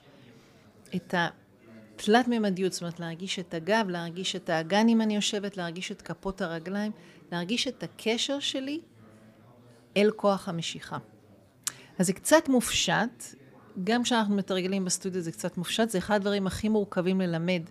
את ה... תלת מימדיות, זאת אומרת להרגיש את הגב, להרגיש את האגן אם אני יושבת, להרגיש את כפות הרגליים, להרגיש את הקשר שלי אל כוח המשיכה. אז זה קצת מופשט, גם כשאנחנו מתרגלים בסטודיו זה קצת מופשט, זה אחד הדברים הכי מורכבים ללמד